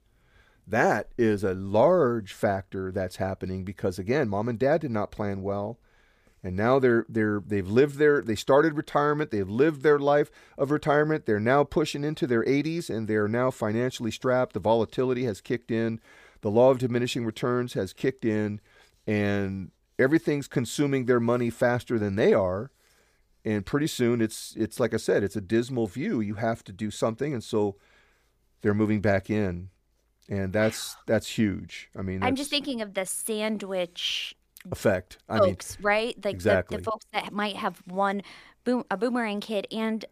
That is a large factor that's happening because, again, mom and dad did not plan well. And now they're they're they've lived their they started retirement, they've lived their life of retirement, they're now pushing into their eighties and they're now financially strapped, the volatility has kicked in, the law of diminishing returns has kicked in, and everything's consuming their money faster than they are, and pretty soon it's it's like I said, it's a dismal view. You have to do something, and so they're moving back in. And that's that's huge. I mean I'm just thinking of the sandwich effect. I folks, mean, right? Like the, exactly. the, the folks that might have one boom a boomerang kid and